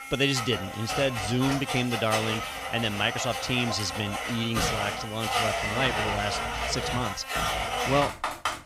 but they just didn't. Instead, Zoom became the darling, and then Microsoft Teams has been eating Slack's lunch left and right for the last six months. Well,